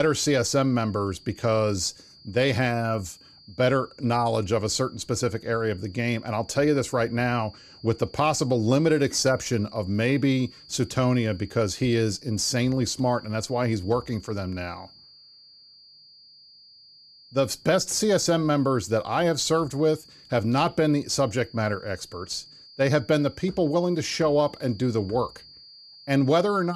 CSM members because they have better knowledge of a certain specific area of the game. And I'll tell you this right now, with the possible limited exception of maybe Suetonia, because he is insanely smart and that's why he's working for them now. The best CSM members that I have served with have not been the subject matter experts. They have been the people willing to show up and do the work. And whether or